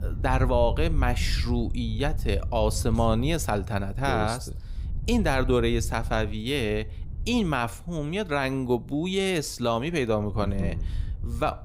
در واقع مشروعیت آسمانی سلطنت هست درسته. این در دوره صفویه این مفهوم رنگ و بوی اسلامی پیدا میکنه